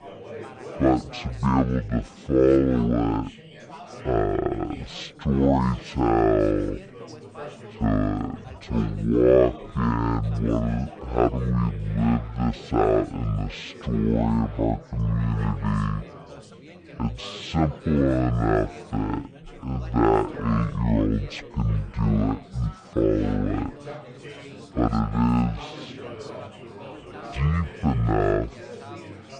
but to be able to follow it, uh storytell to to walk in what how do we live this out in the story of our community? It's simple enough that that eight year olds can do it and follow it, but it is deep enough